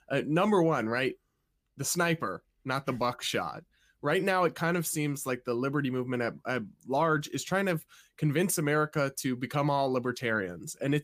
Uh, number one, right, the sniper, not the buckshot. Right now, it kind of seems like the liberty movement at, at large is trying to convince America to become all libertarians, and